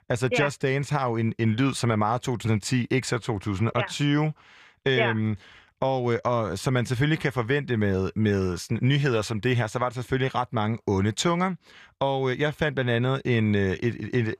Altså yeah. Just Dance har jo en, en lyd, som er meget 2010, ikke så 2020. Yeah. Um, yeah. Og, og som man selvfølgelig kan forvente med, med sådan nyheder som det her, så var der selvfølgelig ret mange onde tunger. Og jeg fandt blandt andet en, et,